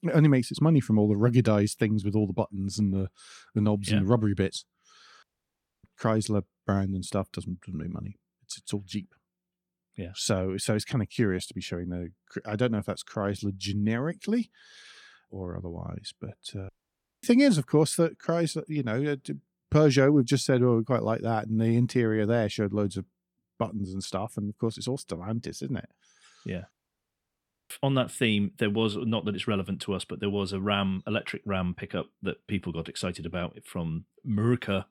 it only makes its money from all the ruggedized things with all the buttons and the, the knobs yeah. and the rubbery bits. Chrysler brand and stuff doesn't make money. It's it's all Jeep. Yeah. So so it's kind of curious to be showing the. I don't know if that's Chrysler generically or otherwise, but uh, thing is, of course, that Chrysler, you know. It, Peugeot, we've just said, oh, we quite like that, and the interior there showed loads of buttons and stuff, and of course, it's all Stellantis, isn't it? Yeah. on that theme, there was not that it's relevant to us, but there was a Ram electric Ram pickup that people got excited about from Murica,